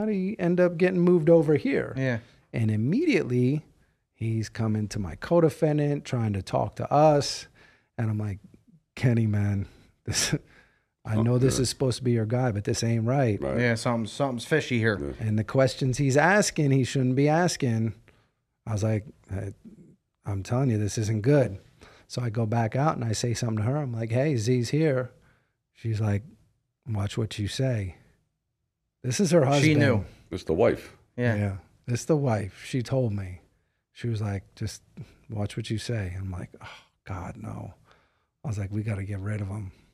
do he end up getting moved over here?" Yeah. And immediately, he's coming to my co-defendant trying to talk to us, and I'm like, "Kenny, man, this—I know this is supposed to be your guy, but this ain't right." right. Yeah, something's, something's fishy here. And the questions he's asking, he shouldn't be asking. I was like. I, I'm telling you, this isn't good. So I go back out and I say something to her. I'm like, hey, Z's here. She's like, watch what you say. This is her she husband. She knew. It's the wife. Yeah. Yeah. It's the wife. She told me. She was like, just watch what you say. I'm like, oh, God, no. I was like, we got to get rid of him.